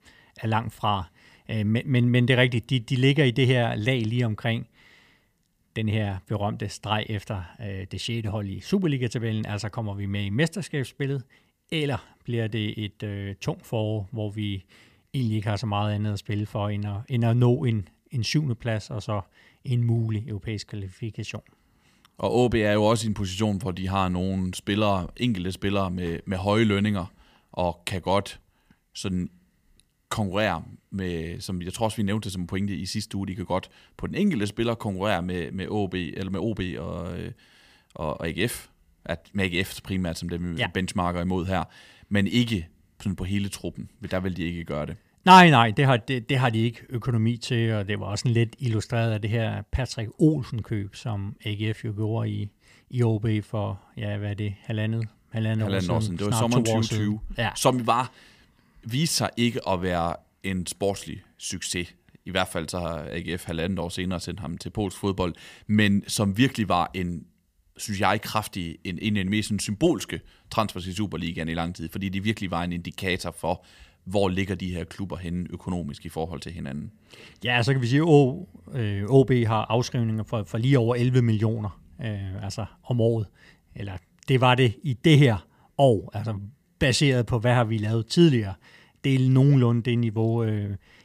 er langt fra. Men, men, men det er rigtigt, de, de ligger i det her lag lige omkring. Den her berømte streg efter det 6. hold i Superliga-tabellen, altså kommer vi med i mesterskabsspillet, eller bliver det et øh, tung forår, hvor vi egentlig ikke har så meget andet at spille for, end at, end at nå en, en 7. plads og så en mulig europæisk kvalifikation? Og OB er jo også i en position, hvor de har nogle spillere, enkelte spillere med, med høje lønninger, og kan godt sådan konkurrere. Med, som jeg tror også, vi nævnte som pointe i sidste uge, de kan godt på den enkelte spiller konkurrere med, med OB, eller med OB og, og, AGF, at med AGF primært, som dem ja. benchmarker imod her, men ikke sådan på hele truppen, der vil de ikke gøre det. Nej, nej, det har, det, det har de ikke økonomi til, og det var også en lidt illustreret af det her Patrick Olsen-køb, som AGF jo gjorde i, i OB for, ja, hvad er det, halvandet? Halvandet, halvandet år, som det 2020, år siden, det var sommeren 2020, som var, viste sig ikke at være en sportslig succes. I hvert fald så har AGF halvandet år senere sendt ham til polsk fodbold, men som virkelig var en, synes jeg, kraftig, en, en af de mest symbolske transfer til Superligaen i lang tid, fordi det virkelig var en indikator for, hvor ligger de her klubber henne økonomisk i forhold til hinanden. Ja, så kan vi sige, at oh, øh, OB har afskrivninger for, for lige over 11 millioner øh, altså, om året. Eller det var det i det her år, altså baseret på, hvad har vi lavet tidligere det er nogenlunde det niveau,